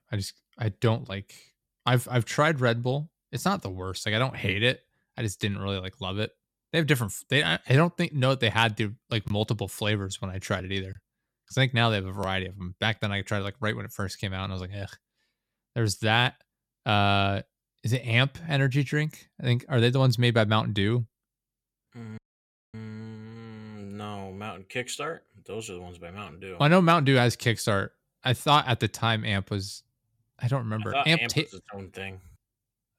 I just I don't like. I've I've tried Red Bull. It's not the worst. Like I don't hate it. I just didn't really like love it. They have different. They I don't think know that they had the, like multiple flavors when I tried it either. Because I think now they have a variety of them. Back then I tried like right when it first came out and I was like, Egh. there's that. Uh is it Amp Energy Drink? I think are they the ones made by Mountain Dew? Mm, no, Mountain Kickstart. Those are the ones by Mountain Dew. Well, I know Mountain Dew has Kickstart. I thought at the time AMP was, I don't remember. I AMP is t- its own thing.